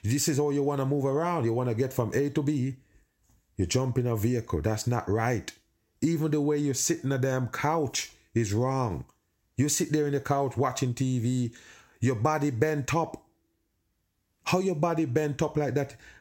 This is all you want to move around. You want to get from A to B. You jump in a vehicle. That's not right. Even the way you sit in a damn couch is wrong. You sit there in the couch watching TV, your body bent up. How your body bent up like that?